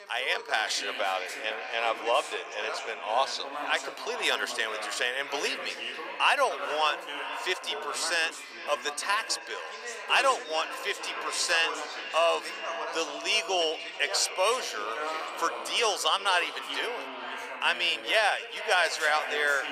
I am passionate about it and, and I've loved it and it's been awesome. I completely understand what you're saying. And believe me, I don't want 50% of the tax bill. I don't want 50% of the legal exposure for deals I'm not even doing. I mean, yeah, you guys are out there